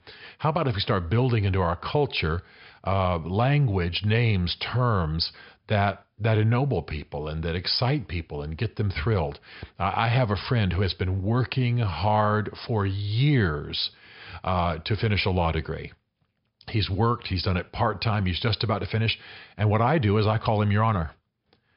How about if we start building into our culture uh, language, names, terms that that ennoble people and that excite people and get them thrilled? I have a friend who has been working hard for years uh, to finish a law degree. He's worked. He's done it part time. He's just about to finish. And what I do is I call him Your Honor.